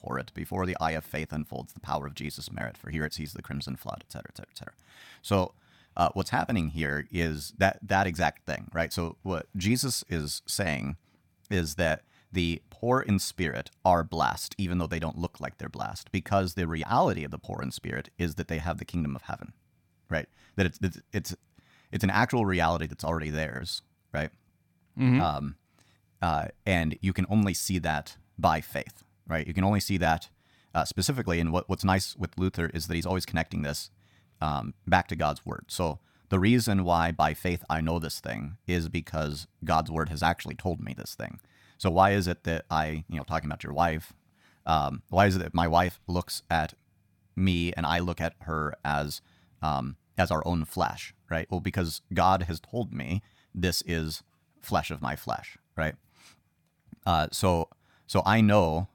it before the eye of faith unfolds the power of Jesus' merit. For here it sees the crimson flood, et cetera, et cetera. Et cetera. So, uh, what's happening here is that that exact thing, right? So, what Jesus is saying is that the poor in spirit are blessed, even though they don't look like they're blessed, because the reality of the poor in spirit is that they have the kingdom of heaven, right? That it's it's it's, it's an actual reality that's already theirs, right? Mm-hmm. Um. Uh, and you can only see that by faith, right? You can only see that uh, specifically and what, what's nice with Luther is that he's always connecting this um, back to God's Word. So the reason why by faith I know this thing is because God's Word has actually told me this thing. So why is it that I you know talking about your wife? Um, why is it that my wife looks at me and I look at her as um, as our own flesh right? Well because God has told me this is flesh of my flesh, right? Uh, so so i know